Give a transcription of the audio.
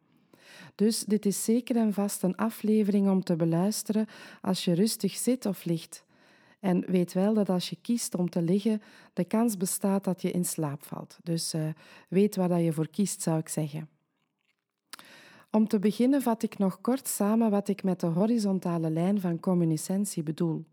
Dus dit is zeker en vast een aflevering om te beluisteren als je rustig zit of ligt. En weet wel dat als je kiest om te liggen, de kans bestaat dat je in slaap valt. Dus uh, weet waar dat je voor kiest, zou ik zeggen. Om te beginnen vat ik nog kort samen wat ik met de horizontale lijn van communicentie bedoel.